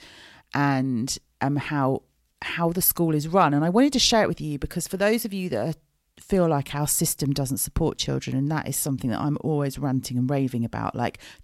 and um how how the school is run. And I wanted to share it with you because for those of you that are Feel like our system doesn't support children. And that is something that I'm always ranting and raving about. Like,